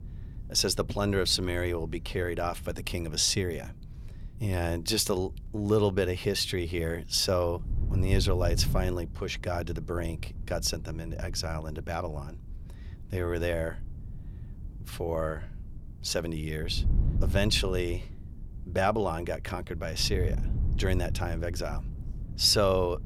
It says the plunder of Samaria will be carried off by the king of Assyria. And just a l- little bit of history here. So, when the Israelites finally pushed God to the brink, God sent them into exile into Babylon. They were there for 70 years. Eventually, Babylon got conquered by Assyria during that time of exile. So,